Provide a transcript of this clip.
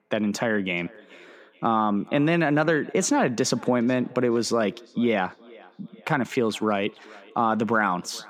that entire game. Um, and then another, it's not a disappointment, but it was like, yeah, kind of feels right. Uh, the Browns.